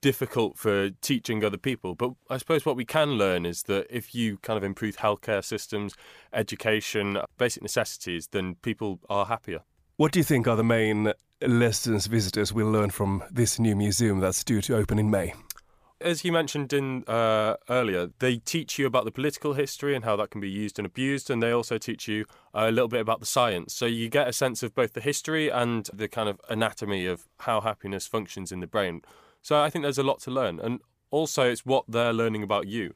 difficult for teaching other people. But I suppose what we can learn is that if you kind of improve healthcare systems, education, basic necessities, then people are happier. What do you think are the main lessons visitors will learn from this new museum that's due to open in May? as you mentioned in uh, earlier they teach you about the political history and how that can be used and abused and they also teach you a little bit about the science so you get a sense of both the history and the kind of anatomy of how happiness functions in the brain so i think there's a lot to learn and also it's what they're learning about you